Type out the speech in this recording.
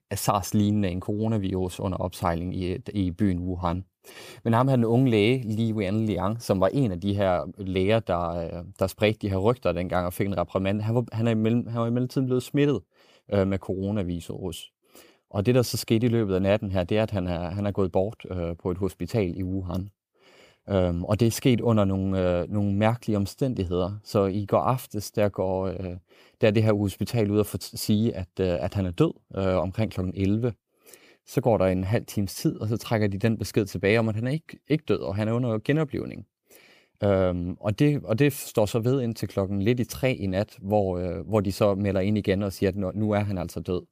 SARS-lignende en coronavirus under opsejling i, i byen Wuhan. Men ham har den unge læge, Li Wenliang, som var en af de her læger, der, der spredte de her rygter dengang og fik en reprimand. Han var, han er imellem, i mellemtiden blevet smittet øh, med coronavirus. Og det, der så skete i løbet af natten her, det er, at han er, han er gået bort øh, på et hospital i Wuhan. Og det er sket under nogle, øh, nogle mærkelige omstændigheder. Så i går aftes, der går, øh, der det her hospital ude at t- sige, at, øh, at han er død øh, omkring kl. 11. Så går der en halv times tid, og så trækker de den besked tilbage om, at han er ikke, ikke død, og han er under genoplevelse. Øh, og, det, og det står så ved indtil klokken lidt i tre i nat, hvor, øh, hvor de så melder ind igen og siger, at nu er han altså død.